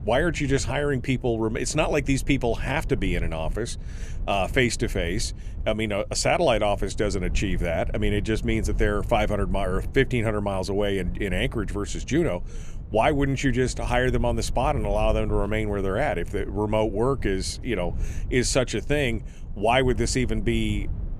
Why aren't you just hiring people? Rem- it's not like these people have to be in an office face to face. I mean, a, a satellite office doesn't achieve that. I mean, it just means that they're 500 mi- or 1500, miles away in, in Anchorage versus Juno. Why wouldn't you just hire them on the spot and allow them to remain where they're at? If the remote work is you know is such a thing, why would this even be